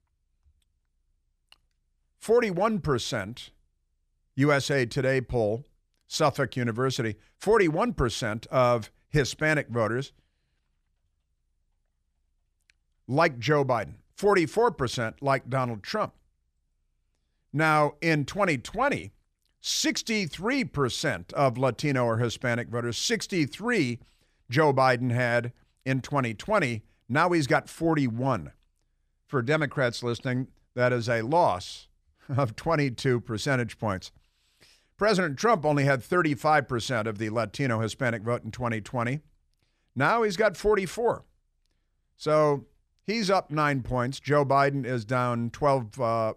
USA Today poll, Suffolk University, 41% of Hispanic voters like Joe Biden, 44% like Donald Trump. Now in 2020, 63% of Latino or Hispanic voters 63 Joe Biden had in 2020, now he's got 41. For Democrats listening, that is a loss of 22 percentage points. President Trump only had 35% of the Latino-Hispanic vote in 2020. Now he's got 44. So he's up nine points. Joe Biden is down 12, uh,